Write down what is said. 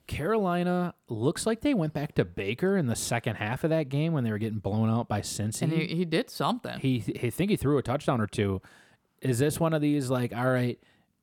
Carolina looks like they went back to Baker in the second half of that game when they were getting blown out by Cincy. And he, he did something. He he think he threw a touchdown or two. Is this one of these like all right?